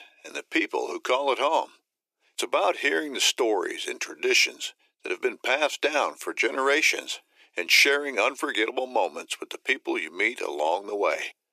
and the people who call it home. It's about hearing the stories and traditions that have been passed down for generations and sharing unforgettable moments with the people you meet along the way.